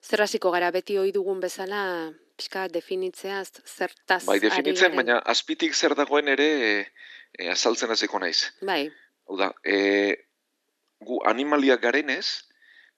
Zer hasiko gara beti hoi dugun bezala, pixka definitzeaz zertaz Bai, definitzen, ariaren? baina azpitik zer dagoen ere e, e, azaltzen aziko naiz. Bai. Hau da, e, gu animalia garenez,